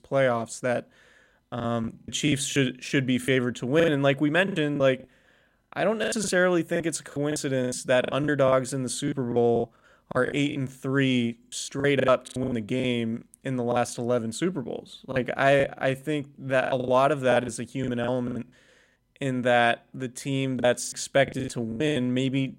playoffs that um, the Chiefs should should be favored to win. And like we mentioned, like I don't necessarily think it's a coincidence that underdogs in the Super Bowl are eight and three straight up to win the game in the last eleven Super Bowls. Like I, I think that a lot of that is a human element. In that the team that's expected to win maybe